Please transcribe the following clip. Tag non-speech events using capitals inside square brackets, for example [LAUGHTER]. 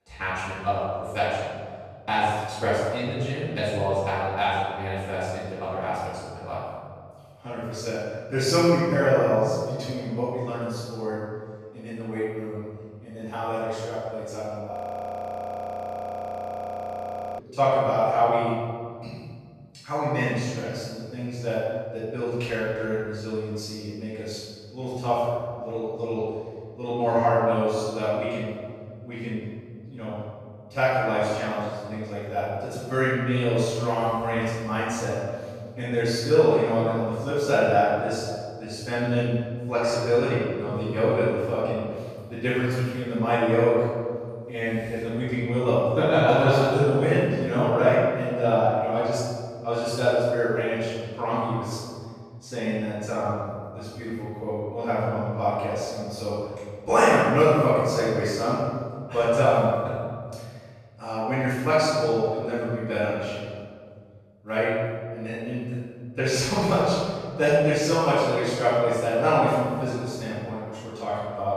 of perfection as it's expressed in the gym as well as added, as it manifests into other aspects of my life. 100 percent there's so many parallels between what we learn in sport and in the weight room and then how that extrapolates out into life talk about how we how we manage stress and the things that, that build character and resiliency and make us a little tougher, a little, a little little more hard nosed so that we can we can, you know, tackle life's challenges and things like that. But that's a very male, strong, oriented mindset. And there's still, you know, on the on the flip side of that, this this feminine flexibility, you know, the yoga, the fucking the difference between the mighty oak and and the weeping willow that blows [LAUGHS] within the wind, you know, right? And uh, you know, I just I was just out at Spirit Ranch in Parangi was saying that um, this beautiful quote. We'll have him on the podcast soon. So, blam, another fucking segue, son. But um, [LAUGHS] uh, when you're flexible, you'll never be bent out of shape, right? And, and there's, so much that, there's so much that extrapolates that, not only from a physical standpoint, which we're talking about,